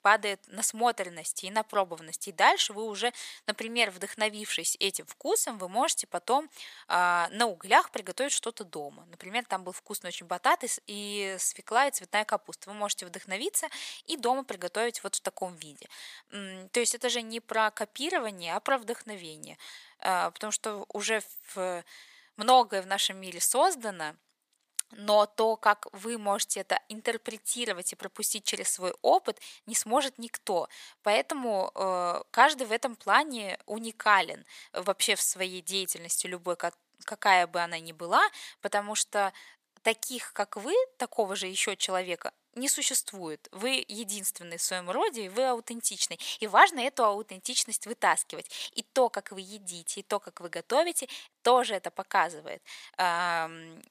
падает насмотренность и напробованность. И дальше вы уже, например, вдохновившись этим вкусом, вы можете потом а, на углях приготовить что-то дома. Например, там был вкусный очень батат и, и свекла, и цветная капуста. Вы можете вдохновиться и дома приготовить вот в таком виде. То есть это же не про копирование, а про вдохновение. А, потому что уже в, многое в нашем мире создано, но то, как вы можете это интерпретировать и пропустить через свой опыт, не сможет никто. Поэтому э, каждый в этом плане уникален вообще в своей деятельности любой как, какая бы она ни была, потому что таких, как вы, такого же еще человека, не существует. Вы единственный в своем роде, и вы аутентичный, и важно эту аутентичность вытаскивать. И то, как вы едите, и то, как вы готовите, тоже это показывает.